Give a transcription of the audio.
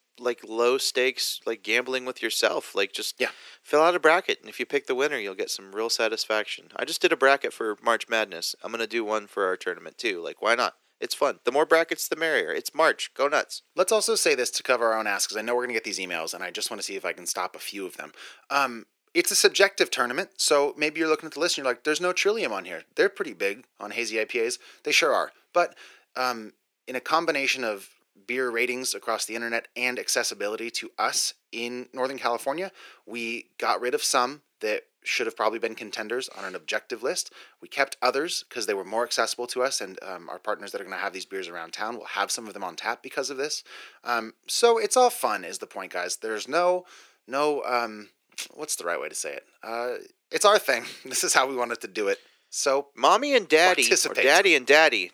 like low stakes like gambling with yourself like just yeah fill out a bracket and if you pick the winner you'll get some real satisfaction i just did a bracket for march madness i'm going to do one for our tournament too like why not it's fun the more brackets the merrier it's march go nuts let's also say this to cover our own ass cuz i know we're going to get these emails and i just want to see if i can stop a few of them um it's a subjective tournament so maybe you're looking at the list and you're like there's no trillium on here they're pretty big on hazy ipas they sure are but um in a combination of beer ratings across the internet and accessibility to us in northern california we got rid of some that should have probably been contenders on an objective list we kept others because they were more accessible to us and um, our partners that are going to have these beers around town will have some of them on tap because of this um, so it's all fun is the point guys there's no no um, what's the right way to say it uh, it's our thing this is how we wanted to do it so mommy and daddy or daddy and daddy